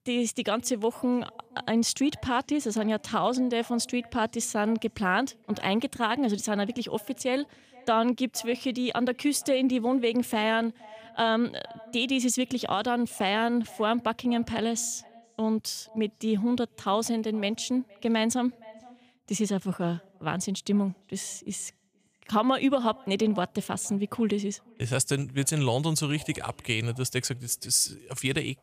ähm, die ganze Woche. Ein Streetparty, es sind ja tausende von Streetpartys geplant und eingetragen, also die sind ja wirklich offiziell. Dann gibt es welche, die an der Küste in die Wohnwegen feiern. Ähm, die, die es wirklich auch dann feiern vor dem Buckingham Palace und mit den hunderttausenden Menschen gemeinsam. Das ist einfach eine Wahnsinnstimmung. Das ist kann man überhaupt nicht in Worte fassen, wie cool das ist. Das heißt, dann wird es in London so richtig abgehen. Du hast ja gesagt, ist auf jeder